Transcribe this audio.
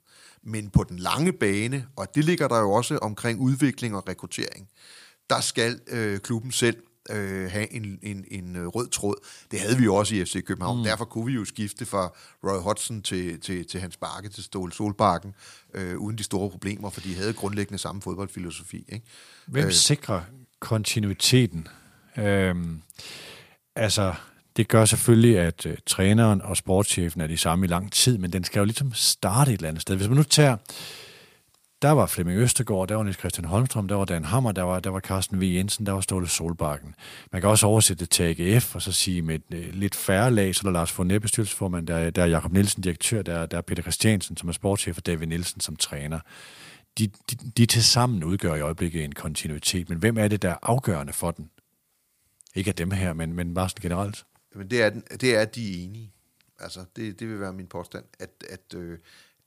Men på den lange bane, og det ligger der jo også omkring udvikling og rekruttering, der skal klubben selv have en, en, en rød tråd. Det havde vi jo også i FC København. Mm. Derfor kunne vi jo skifte fra Roy Hodgson til, til, til Hans Barke, til Stol Solbarken, øh, uden de store problemer, for de havde grundlæggende samme fodboldfilosofi. Ikke? Hvem Æ. sikrer kontinuiteten? Øh, altså, det gør selvfølgelig, at træneren og sportschefen er de samme i lang tid, men den skal jo ligesom starte et eller andet sted. Hvis man nu tager... Der var Flemming Østergaard, der var Niels Christian Holmstrøm, der var Dan Hammer, der var, der var Carsten V. Jensen, der var Ståle Solbakken. Man kan også oversætte det til AGF, og så sige med et, et, lidt færre lag, så der Lars Fone, der, der er, er Jakob Nielsen, direktør, der er, der, er Peter Christiansen, som er sportschef, og David Nielsen, som træner. De, de, de til udgør i øjeblikket en kontinuitet, men hvem er det, der er afgørende for den? Ikke af dem her, men, men bare sådan generelt. Jamen, det er, den, det er de enige. Altså, det, det vil være min påstand, at, at øh,